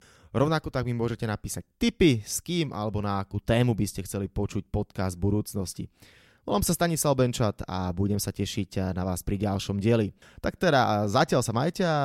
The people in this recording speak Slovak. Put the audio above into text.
Rovnako tak mi môžete napísať tipy, s kým alebo na akú tému by ste chceli počuť podcast v budúcnosti. Volám sa Stanislav Benčat a budem sa tešiť na vás pri ďalšom dieli. Tak teda, zatiaľ sa majte a